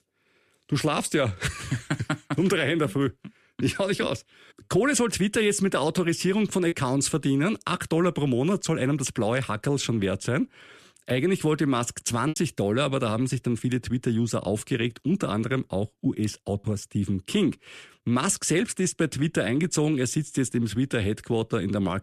Du schlafst ja. um drei in der Früh. Ich hau dich aus. Kohle soll Twitter jetzt mit der Autorisierung von Accounts verdienen. Acht Dollar pro Monat soll einem das blaue Hackerl schon wert sein. Eigentlich wollte Musk 20 Dollar, aber da haben sich dann viele Twitter-User aufgeregt, unter anderem auch US-Autor Stephen King. Musk selbst ist bei Twitter eingezogen. Er sitzt jetzt im Twitter-Headquarter in der